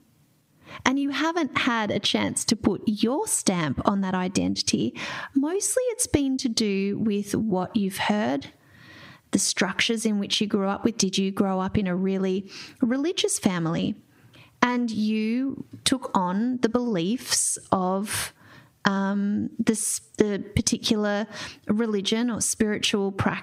And you haven't had a chance to put your stamp on that identity. Mostly it's been to do with what you've heard, the structures in which you grew up with. Did you grow up in a really religious family and you took on the beliefs of um, the spirit? The particular religion or spiritual